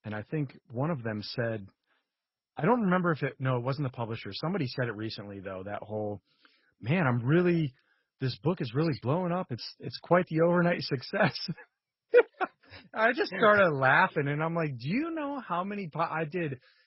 and I think one of them said I don't remember if it no, it wasn't the publisher. Somebody said it recently though that whole man, I'm really this book is really blowing up. It's it's quite the overnight success. I just started laughing, and I'm like, "Do you know how many? Po- I did